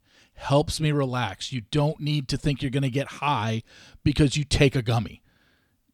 Helps me relax. You don't need to think you're going to get high because you take a gummy,